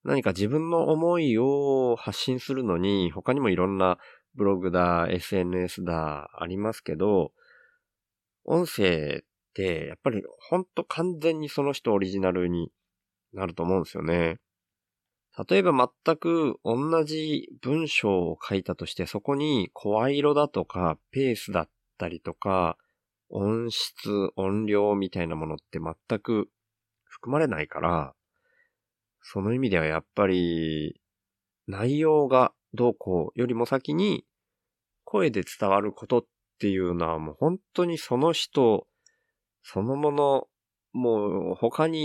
何か自分の思いを発信するのに他にもいろんなブログだ SNS だありますけど音声ってやっぱりほんと完全にその人オリジナルになると思うんですよね。例えば全く同じ文章を書いたとして、そこに声色だとか、ペースだったりとか、音質、音量みたいなものって全く含まれないから、その意味ではやっぱり、内容がどうこうよりも先に声で伝わることっていうのはもう本当にその人、そのもの、もう他に